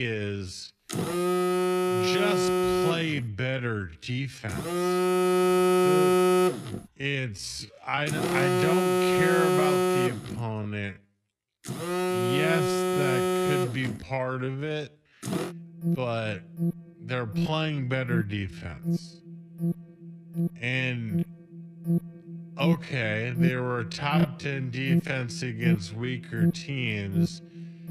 is just play better defense. That's it. It's I I don't care about the opponent. Yes, that could be part of it, but they're playing better defense. And okay, they were a top ten defense against weaker teams.